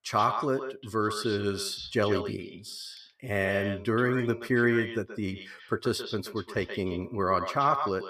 chocolate versus jelly beans. And during the period that the participants were taking, were on chocolate,